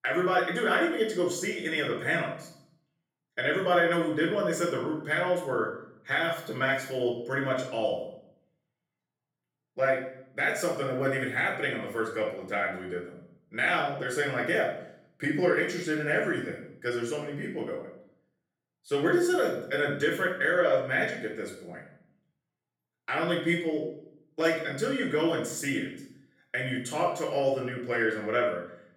everybody, dude, I didn't even get to go see any of the panels. And everybody I know who did one, they said the panels were half to max full, pretty much all of them. Like. That's something that wasn't even happening on the first couple of times we did them. Now they're saying, like, yeah, people are interested in everything because there's so many people going. So we're just in a, in a different era of magic at this point. I don't think people, like, until you go and see it and you talk to all the new players and whatever,